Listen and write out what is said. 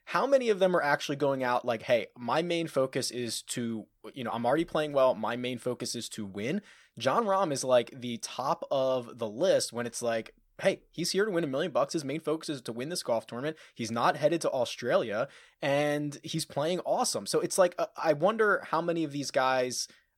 How many of them are actually going out? Like, hey, my main focus is to, you know, I'm already playing well. My main focus is to win. John Rahm is like the top of the list when it's like Hey, he's here to win a million bucks. His main focus is to win this golf tournament. He's not headed to Australia and he's playing awesome. So it's like, I wonder how many of these guys,